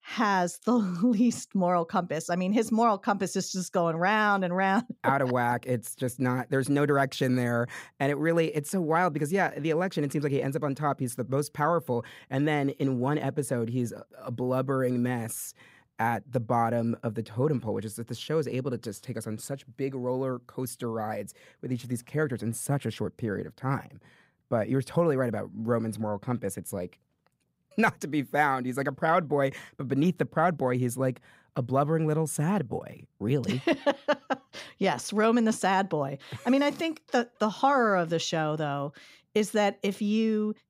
has the least moral compass. I mean, his moral compass is just going round and round. Out of whack. It's just not, there's no direction there. And it really, it's so wild because, yeah, the election, it seems like he ends up on top. He's the most powerful. And then in one episode, he's a, a blubbering mess at the bottom of the totem pole, which is that the show is able to just take us on such big roller coaster rides with each of these characters in such a short period of time. But you're totally right about Roman's moral compass. It's like, not to be found. He's like a proud boy, but beneath the proud boy, he's like a blubbering little sad boy, really. yes, Roman the sad boy. I mean, I think the the horror of the show though is that if you